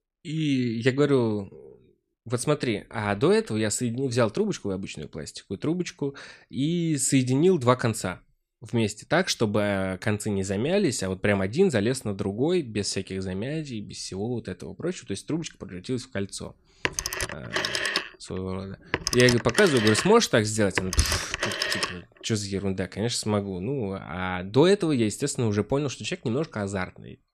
И я говорю, вот смотри, а до этого я соединил, взял трубочку обычную пластиковую трубочку и соединил два конца. Вместе так, чтобы концы не замялись, а вот прям один залез на другой без всяких замятий, без всего вот этого прочего. То есть трубочка превратилась в кольцо своего рода. Я ей показываю, говорю, сможешь так сделать? Она, ну, типа, что за ерунда? Конечно, смогу. Ну, а до этого я, естественно, уже понял, что человек немножко азартный.